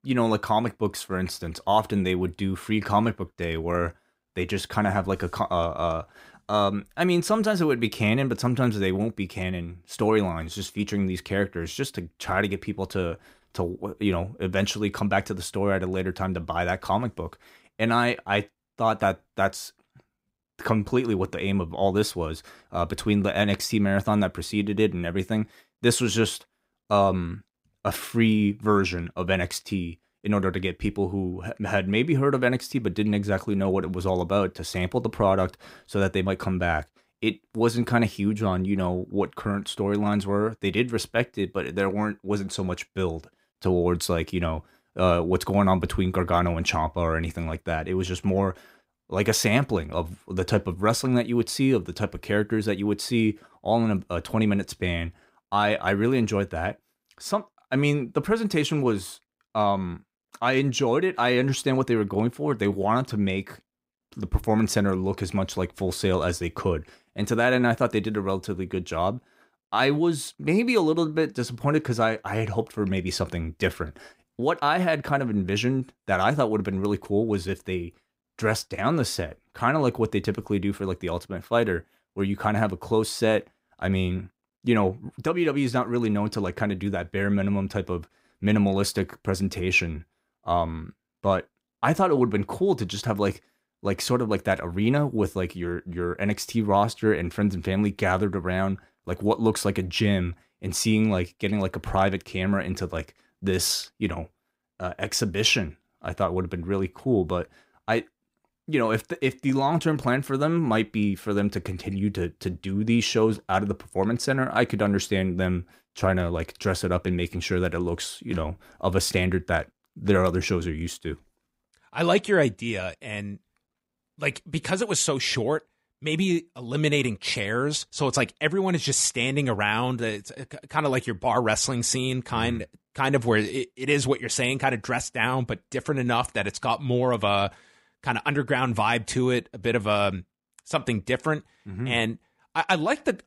you know like comic books for instance often they would do free comic book day where they just kind of have like a uh, uh um i mean sometimes it would be canon but sometimes they won't be canon storylines just featuring these characters just to try to get people to to you know eventually come back to the story at a later time to buy that comic book and i i thought that that's completely what the aim of all this was uh between the NXT marathon that preceded it and everything this was just um a free version of NXT in order to get people who had maybe heard of NXT but didn't exactly know what it was all about to sample the product so that they might come back. It wasn't kind of huge on you know what current storylines were. They did respect it, but there weren't wasn't so much build towards like you know uh, what's going on between Gargano and Champa or anything like that. It was just more like a sampling of the type of wrestling that you would see of the type of characters that you would see all in a, a twenty minute span. I I really enjoyed that some. I mean, the presentation was, um, I enjoyed it. I understand what they were going for. They wanted to make the Performance Center look as much like full sale as they could. And to that end, I thought they did a relatively good job. I was maybe a little bit disappointed because I, I had hoped for maybe something different. What I had kind of envisioned that I thought would have been really cool was if they dressed down the set, kind of like what they typically do for like the Ultimate Fighter, where you kind of have a close set. I mean, you know WWE is not really known to like kind of do that bare minimum type of minimalistic presentation um but I thought it would have been cool to just have like like sort of like that arena with like your your NXT roster and friends and family gathered around like what looks like a gym and seeing like getting like a private camera into like this you know uh, exhibition I thought would have been really cool but I you know if the, if the long term plan for them might be for them to continue to to do these shows out of the performance center i could understand them trying to like dress it up and making sure that it looks you know of a standard that their other shows are used to i like your idea and like because it was so short maybe eliminating chairs so it's like everyone is just standing around it's kind of like your bar wrestling scene kind, mm-hmm. kind of where it, it is what you're saying kind of dressed down but different enough that it's got more of a Kind of underground vibe to it, a bit of a something different, mm-hmm. and I, I like the